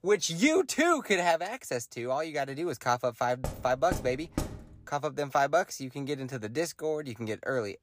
which you too could have access to, all you got to do is cough up five, five bucks, baby. Cough up them five bucks. You can get into the Discord, you can get early